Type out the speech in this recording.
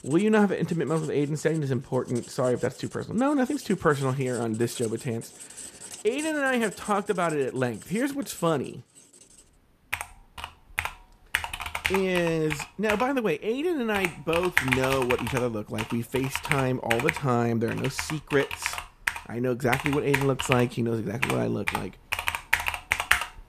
Will you not have an intimate month with Aiden? Saying is important. Sorry if that's too personal. No, nothing's too personal here on this job Aiden and I have talked about it at length. Here's what's funny is now by the way aiden and i both know what each other look like we facetime all the time there are no secrets i know exactly what aiden looks like he knows exactly what i look like